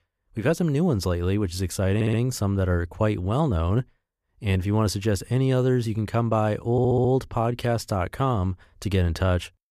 We've had some new ones lately, which is exciting, some that are quite well known and if you want to suggest any others you can come by oldpodcast.com to get in touch